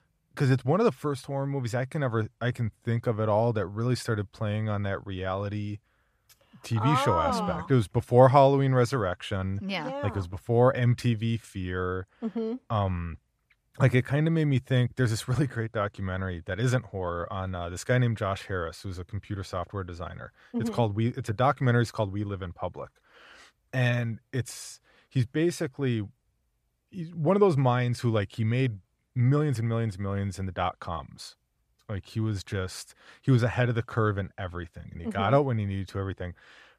it's one of the first horror movies I can ever I can think of at all that really started playing on that reality TV oh. show aspect. It was before Halloween Resurrection. Yeah. yeah. Like it was before MTV Fear. Hmm. Um, like it kind of made me think there's this really great documentary that isn't horror on uh, this guy named Josh Harris, who's a computer software designer. It's mm-hmm. called we it's a documentary it's called We Live in Public. And it's he's basically he's one of those minds who like he made millions and millions and millions in the dot coms. Like he was just he was ahead of the curve in everything and he mm-hmm. got out when he needed to, everything.